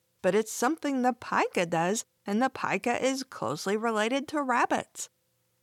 but it's something the pika does, and the pika is closely related to rabbits.